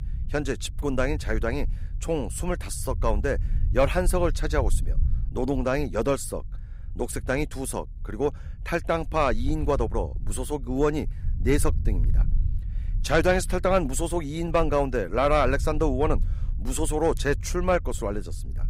현재 집권당인 자유당이 총 25석 가운데 11석을 차지하고 있으며 노동당이 8석, 녹색당이 2석, 그리고 탈당파 2인과 더불어 무소속 의원이 4석 등입니다. 자유당에서 탈당한 무소속 2인방 가운데 라라 알렉산더 의원은 무소속으로 재출마할 것으로 알려졌습니다.